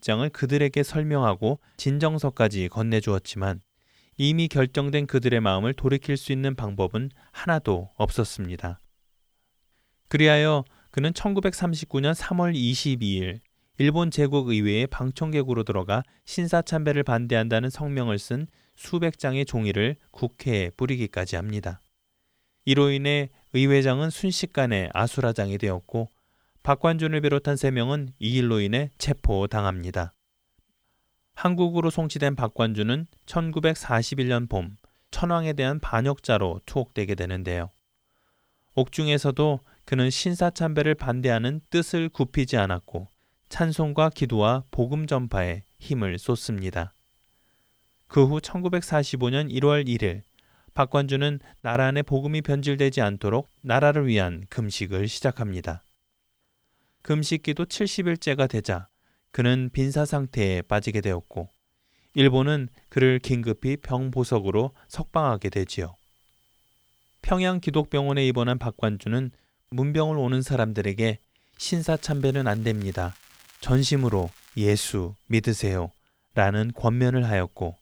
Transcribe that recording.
그들에게 설명하고 진정서까지 건네주었지만 이미 결정된 그들의 마음을 돌이킬 수 있는 방법은 하나도 없었습니다. 그리하여 그는 1939년 3월 22일 일본 제국 의회의 방청객으로 들어가 신사참배를 반대한다는 성명을 쓴 수백 장의 종이를 국회에 뿌리기까지 합니다. 이로 인해 의회장은 순식간에 아수라장이 되었고 박관준을 비롯한 세 명은 이 일로 인해 체포당합니다. 한국으로 송치된 박관준은 1941년 봄 천황에 대한 반역자로 투옥되게 되는데요. 옥중에서도 그는 신사참배를 반대하는 뜻을 굽히지 않았고, 찬송과 기도와 복음 전파에 힘을 쏟습니다. 그후 1945년 1월 1일, 박관주는 나라 안에 복음이 변질되지 않도록 나라를 위한 금식을 시작합니다. 금식 기도 70일째가 되자, 그는 빈사 상태에 빠지게 되었고, 일본은 그를 긴급히 병보석으로 석방하게 되지요. 평양 기독병원에 입원한 박관주는 문병을 오는 사람들에게 신사 참배는 안 됩니다. 전심으로 예수 믿으세요. 라는 권면을 하였고,